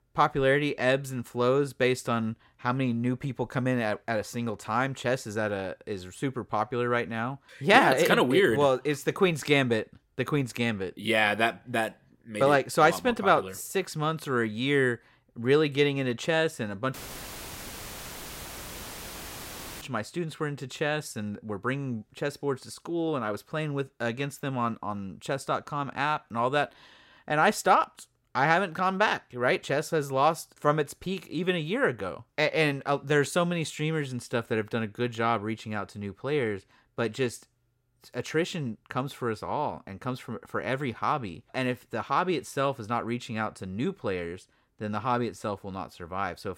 popularity ebbs and flows based on how many new people come in at, at a single time chess is that a is super popular right now yeah, yeah it's it, kind of it, weird it, well it's the queen's gambit the queen's gambit yeah that that made but it like so i spent about popular. six months or a year really getting into chess and a bunch of my students were into chess and were bringing chess boards to school and i was playing with against them on on chess.com app and all that and i stopped I haven't come back, right? Chess has lost from its peak even a year ago. And, and uh, there are so many streamers and stuff that have done a good job reaching out to new players, but just attrition comes for us all and comes from, for every hobby. And if the hobby itself is not reaching out to new players, then the hobby itself will not survive. So